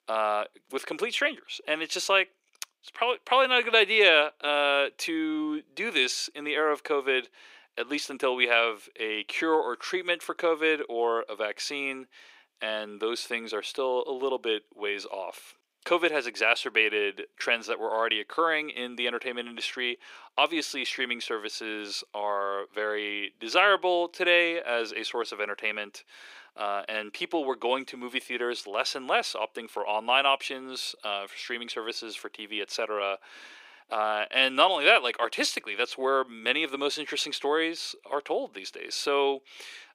with complete strangers. And it's just like, it's probably, probably not a good idea uh, to do this in the era of COVID, at least until we have a cure or treatment for COVID or a vaccine. And those things are still a little bit ways off covid has exacerbated trends that were already occurring in the entertainment industry obviously streaming services are very desirable today as a source of entertainment uh, and people were going to movie theaters less and less opting for online options uh, for streaming services for tv etc uh, and not only that like artistically that's where many of the most interesting stories are told these days so